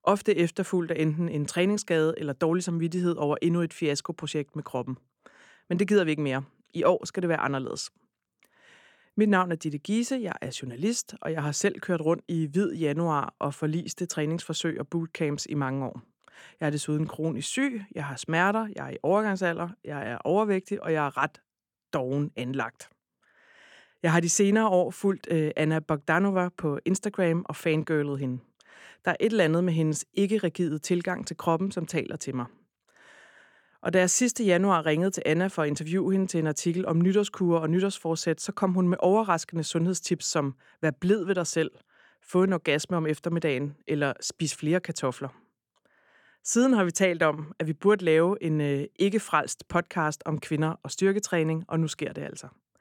Ofte efterfulgt af enten en træningsskade eller dårlig samvittighed over endnu et fiaskoprojekt med kroppen. Men det gider vi ikke mere. I år skal det være anderledes. Mit navn er Ditte Giese, jeg er journalist, og jeg har selv kørt rundt i hvid januar og forliste træningsforsøg og bootcamps i mange år. Jeg er desuden kronisk syg, jeg har smerter, jeg er i overgangsalder, jeg er overvægtig og jeg er ret doven anlagt. Jeg har de senere år fulgt Anna Bogdanova på Instagram og fangirlet hende. Der er et eller andet med hendes ikke-rigide tilgang til kroppen, som taler til mig. Og da jeg sidste januar ringede til Anna for at interviewe hende til en artikel om nytårskure og nytårsforsæt, så kom hun med overraskende sundhedstips som «Vær blid ved dig selv», «Få en orgasme om eftermiddagen» eller «Spis flere kartofler». Siden har vi talt om, at vi burde lave en øh, ikke-frilst podcast om kvinder og styrketræning, og nu sker det altså.